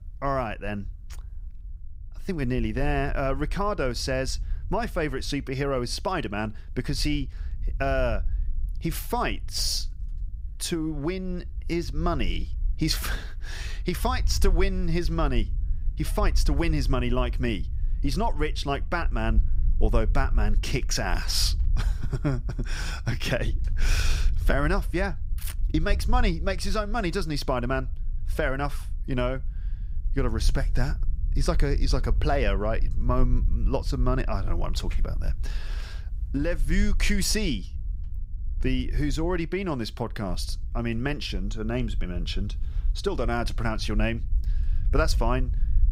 right, then. I think we're nearly there. Uh, Ricardo says My favorite superhero is Spider Man because he uh, he fights to win his money. He's f- He fights to win his money. He fights to win his money like me. He's not rich like Batman. Although Batman kicks ass. okay. Fair enough, yeah. He makes money. He Makes his own money, doesn't he, Spider Man? Fair enough, you know. You gotta respect that. He's like a he's like a player, right? M- lots of money. I don't know what I'm talking about there. Levu QC, the who's already been on this podcast, I mean, mentioned, her name's been mentioned. Still don't know how to pronounce your name. But that's fine.